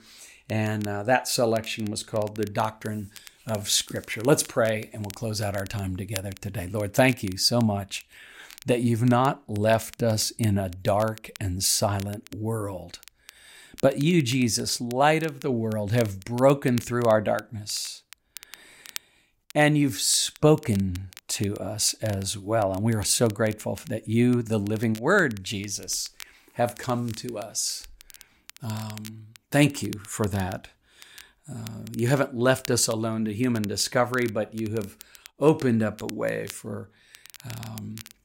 and uh, that selection was called the doctrine of scripture let's pray and we'll close out our time together today lord thank you so much that you've not left us in a dark and silent world but you jesus light of the world have broken through our darkness and you've spoken to us as well and we are so grateful that you the living word jesus have come to us um Thank you for that. Uh, you haven't left us alone to human discovery, but you have opened up a way for um,